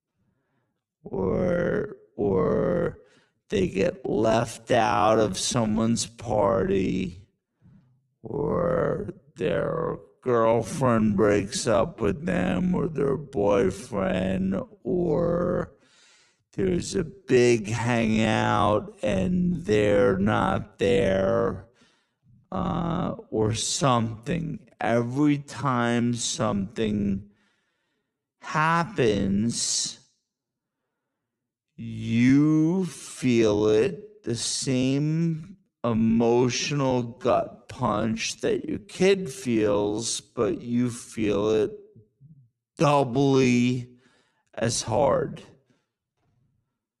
or or they get left out of someone's party or their girlfriend breaks up with them or their boyfriend or there's a big hangout and they're not there uh, or something. Every time something happens, you feel it the same emotional gut punch that your kid feels but you feel it doubly as hard